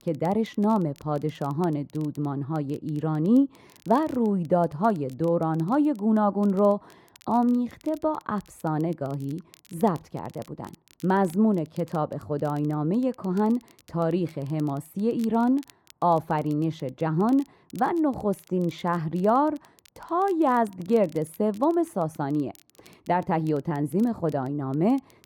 که درش نام پادشاهان دودمان های ایرانی و رویدادهای های دوران گوناگون رو آمیخته با افسانه گاهی ضبط کرده بودند. مضمون کتاب خداینامه نامه کهن تاریخ حماسی ایران آفرینش جهان و نخستین شهریار تا یزدگرد سوم ساسانیه در تهیه و تنظیم خداینامه